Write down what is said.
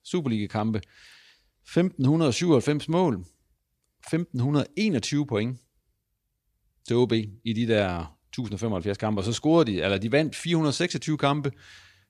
Superliga-kampe, 1597 mål, 1521 point til OB i de der 1075 kampe, så scorede de, eller de vandt 426 kampe,